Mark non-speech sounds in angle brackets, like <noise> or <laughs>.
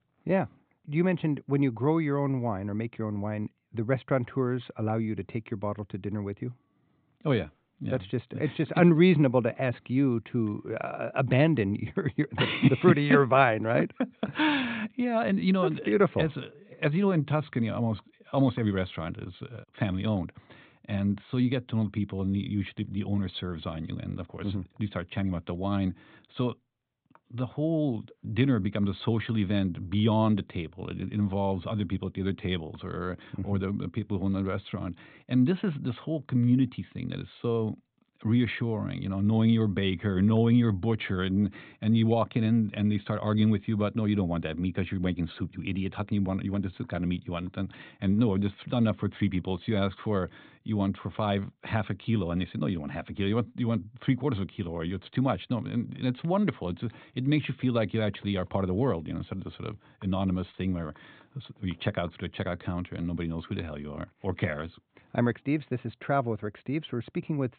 Yeah, you mentioned when you grow your own wine or make your own wine, the restaurateurs allow you to take your bottle to dinner with you. Oh yeah, yeah. that's just it's just <laughs> it's unreasonable to ask you to uh, abandon your, your, the, the fruit of your <laughs> vine, right? <laughs> yeah and you know it's beautiful as, as you know in tuscany almost almost every restaurant is uh, family owned and so you get to know the people and the, usually the owner serves on you and of course mm-hmm. you start chatting about the wine so the whole dinner becomes a social event beyond the table it, it involves other people at the other tables or, mm-hmm. or the people who own the restaurant and this is this whole community thing that is so Reassuring, you know, knowing your baker, knowing your butcher, and and you walk in and, and they start arguing with you. But no, you don't want that meat because you're making soup, you idiot. How can you want it? you want this kind of meat, you want it, and and no, just not enough for three people. So you ask for. You want for five half a kilo, and they say no. You don't want half a kilo. You want you want three quarters of a kilo, or it's too much. No, and it's wonderful. It's a, it makes you feel like you actually are part of the world, you know, instead sort of the sort of anonymous thing where you check out through a checkout counter and nobody knows who the hell you are or cares. I'm Rick Steves. This is Travel with Rick Steves. We're speaking with